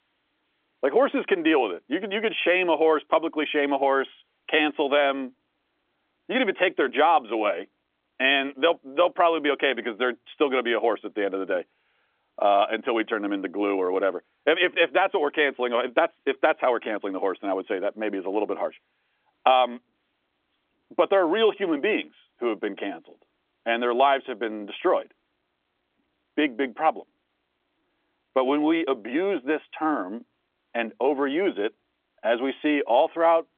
Like horses can deal with it. You could you could shame a horse, publicly shame a horse, cancel them. You can even take their jobs away, and they'll they'll probably be okay because they're still going to be a horse at the end of the day, uh, until we turn them into glue or whatever. If, if, if that's what we're canceling, if that's if that's how we're canceling the horse, then I would say that maybe is a little bit harsh. Um, but there are real human beings who have been canceled, and their lives have been destroyed. Big big problem, but when we abuse this term and overuse it, as we see all throughout